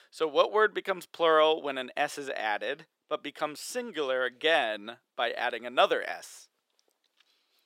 So what word becomes plural when an S is added, but becomes singular again by adding another S.